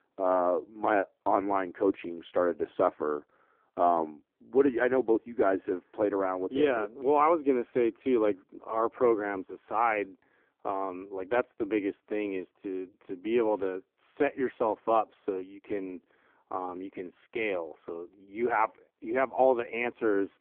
uh, my online coaching started to suffer. Um, what do you, I know, both you guys have played around with. Yeah, it. well, I was gonna say too, like our programs aside, um, like that's the biggest thing is to to be able to set yourself up so you can um, you can scale, so you have you have all the answers